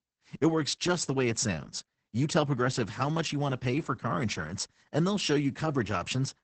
It works just the way it sounds. You tell Progressive how much you want to pay for car insurance, and they'll show you coverage options